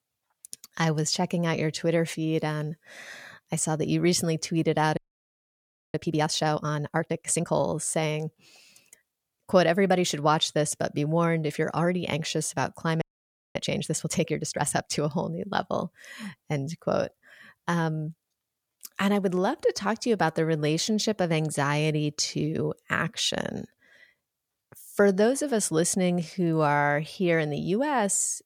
I was checking out your Twitter feed and I saw that you recently tweeted out a PBS show on Arctic sinkholes saying, Quote, everybody should watch this, but be warned if you're already anxious about climate change, this will take your distress up to a whole new level. End quote. Um, and I would love to talk to you about the relationship of anxiety to action. For those of us listening who are here in the US,